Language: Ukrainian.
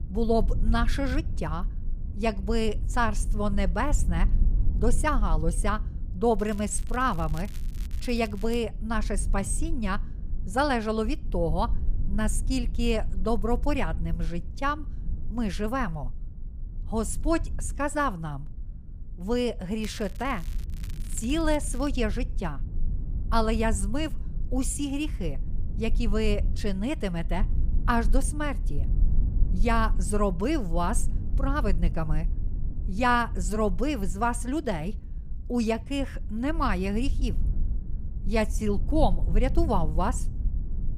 було б наше життя, якби Царство Небесне досягалося добрими справами чи якби наше спасіння залежало від того, наскільки добропорядним життям ми живемо, Господь сказав нам ви грішите, Ціле своє життя, але я змив усі гріхи, які ви чинитимете аж до смерті. Я зробив вас праведниками. Я зробив з вас людей, у яких немає гріхів. Я цілком врятував вас.